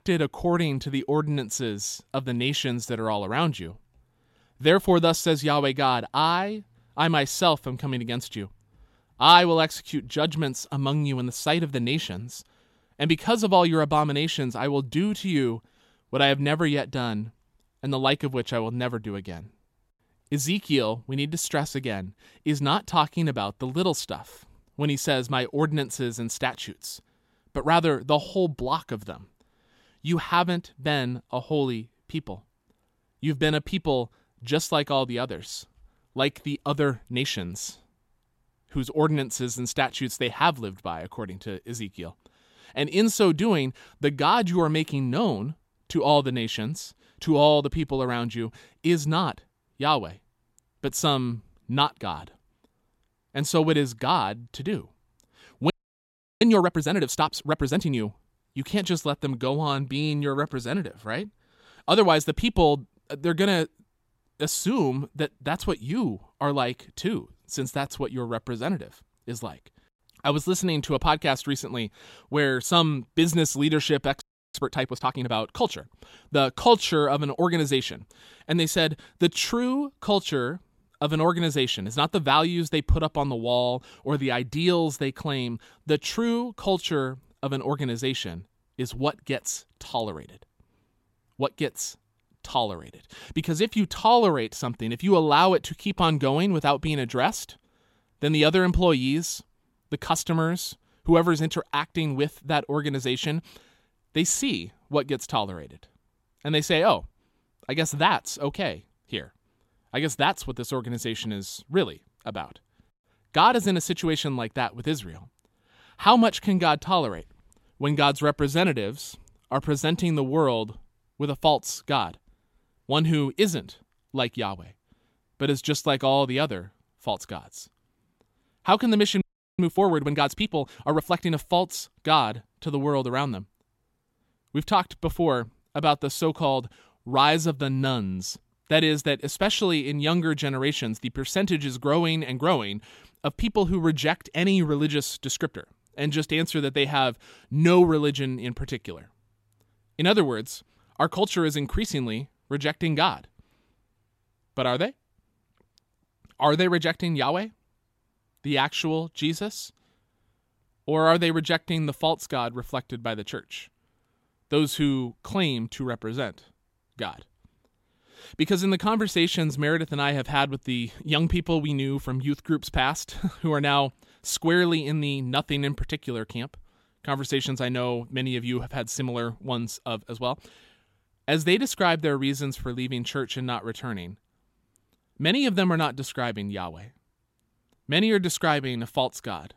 according to the ordinances of the nations that are all around you. Therefore, thus says Yahweh God, I, I myself am coming against you. I will execute judgments among you in the sight of the nations, and because of all your abominations, I will do to you. What I have never yet done, and the like of which I will never do again. Ezekiel, we need to stress again, is not talking about the little stuff when he says my ordinances and statutes, but rather the whole block of them. You haven't been a holy people. You've been a people just like all the others, like the other nations whose ordinances and statutes they have lived by, according to Ezekiel. And in so doing, the God you are making known. To all the nations, to all the people around you, is not Yahweh, but some not God. And so it is God to do. When your representative stops representing you, you can't just let them go on being your representative, right? Otherwise, the people, they're going to assume that that's what you are like too, since that's what your representative is like. I was listening to a podcast recently where some business leadership expert type was talking about culture, the culture of an organization. And they said the true culture of an organization is not the values they put up on the wall or the ideals they claim. The true culture of an organization is what gets tolerated. What gets tolerated. Because if you tolerate something, if you allow it to keep on going without being addressed, then the other employees, the customers whoever is interacting with that organization they see what gets tolerated and they say oh i guess that's okay here i guess that's what this organization is really about god is in a situation like that with israel how much can god tolerate when god's representatives are presenting the world with a false god one who isn't like yahweh but is just like all the other false gods how can the mission move forward when God's people are reflecting a false God to the world around them? We've talked before about the so called rise of the nuns. That is, that especially in younger generations, the percentage is growing and growing of people who reject any religious descriptor and just answer that they have no religion in particular. In other words, our culture is increasingly rejecting God. But are they? Are they rejecting Yahweh? the actual Jesus or are they rejecting the false god reflected by the church those who claim to represent god because in the conversations Meredith and I have had with the young people we knew from youth groups past who are now squarely in the nothing in particular camp conversations i know many of you have had similar ones of as well as they describe their reasons for leaving church and not returning many of them are not describing yahweh many are describing a false god